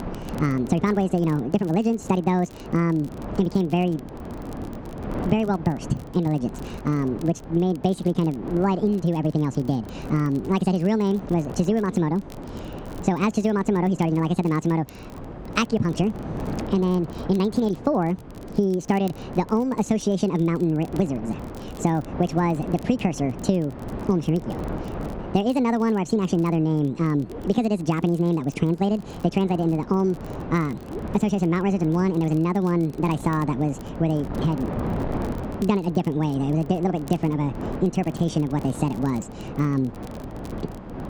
so, he found ways to, you know, different religions, studied those, um, and became very, very well versed in religions, um, which made basically kind of led into everything else he did. Um, like I said, his real name was Chizuo Matsumoto. So, as Chizuo Matsumoto, he started, you know, like I said, the Matsumoto acupuncture. And then in 1984, he started the ohm Association of Mountain Wizards, so which was the precursor to O.M. Shinrikyo. There is another one where I've seen actually another name um, because it is a Japanese name that was translated. They translated it into the O.M. Uh, Association of Mountain Wizards and one, and there was another one that I saw that was where they had done it a different way that it was a di- little bit different of a interpretation of what they said it was um,